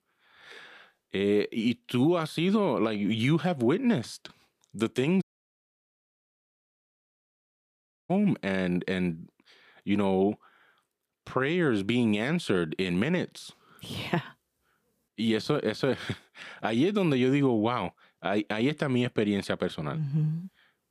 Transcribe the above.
Eh, y tú has ido, like you have witnessed the things home and and you know prayers being answered in minutes. Yeah. Yes, eso, ahí es donde yo digo, wow, ahí, ahí está mi experiencia personal